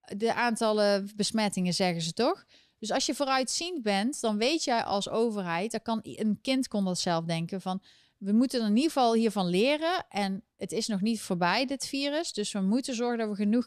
De aantallen besmettingen zeggen ze toch. Dus als je vooruitziend bent, dan weet je als overheid, kan, een kind kon dat zelf denken, van we moeten in ieder geval hiervan leren en het is nog niet voorbij dit virus, dus we moeten zorgen dat we genoeg